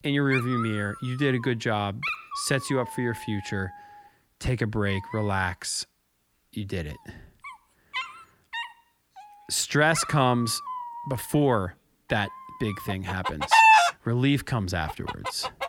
in your rearview mirror. You did a good job. Sets you up for your future. Take a break. Relax. You did it. Stress comes before that big thing happens, relief comes afterwards.